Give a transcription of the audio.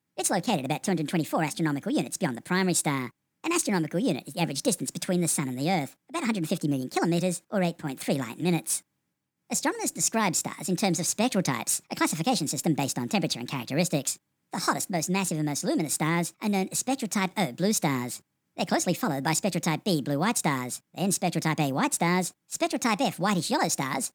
It's located about 224 astronomical units beyond the primary star. An astronomical unit is the average distance between the Sun and the Earth. About 150 million kilometers or 8.3 light minutes. Astronomers describe stars in terms of spectral types, a classification system based on temperature and characteristics. The hottest, most massive, and most luminous stars are known as spectral type O blue stars. They're closely followed by spectral type B blue white stars, then spectral type A white stars, spectral type F whitish yellow stars.